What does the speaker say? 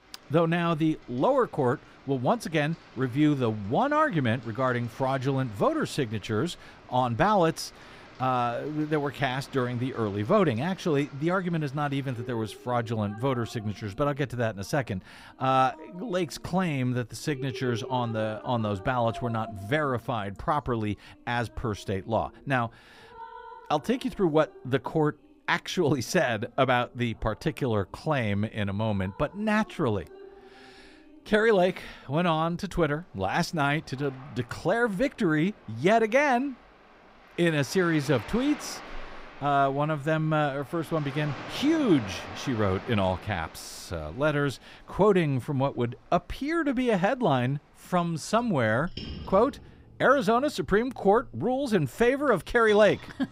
Though now the lower court will once again review the one argument regarding fraudulent voter signatures on ballots. Uh, that were cast during the early voting actually the argument is not even that there was fraudulent voter signatures but i'll get to that in a second uh, lake's claim that the signatures on, the, on those ballots were not verified properly as per state law now i'll take you through what the court actually said about the particular claim in a moment but naturally kerry lake went on to twitter last night to de- declare victory yet again in a series of tweets uh, one of them uh, her first one began huge she wrote in all caps uh, letters quoting from what would appear to be a headline from somewhere quote arizona supreme court rules in favor of kerry lake